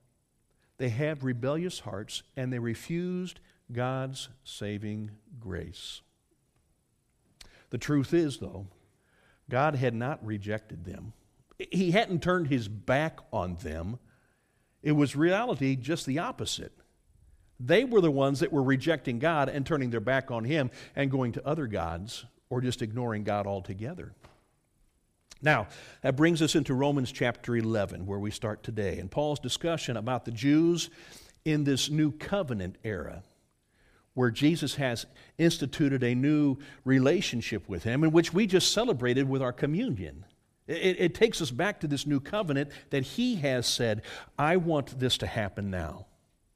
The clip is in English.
they have rebellious hearts and they refused God's saving grace. The truth is though, God had not rejected them. He hadn't turned his back on them. It was reality just the opposite. They were the ones that were rejecting God and turning their back on Him and going to other gods or just ignoring God altogether. Now, that brings us into Romans chapter 11, where we start today. And Paul's discussion about the Jews in this new covenant era, where Jesus has instituted a new relationship with Him, in which we just celebrated with our communion. It, it takes us back to this new covenant that he has said, I want this to happen now.